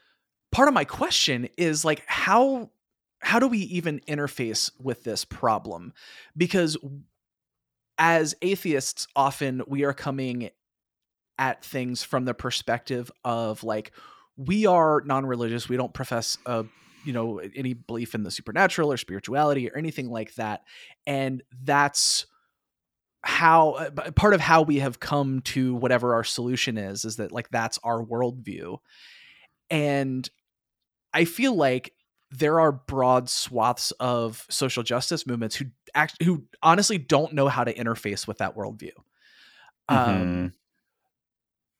part of my question is like, how how do we even interface with this problem, because as atheists often we are coming at things from the perspective of like we are non-religious we don't profess uh you know any belief in the supernatural or spirituality or anything like that and that's how part of how we have come to whatever our solution is is that like that's our worldview and i feel like there are broad swaths of social justice movements who actually, who honestly don't know how to interface with that worldview, mm-hmm. um,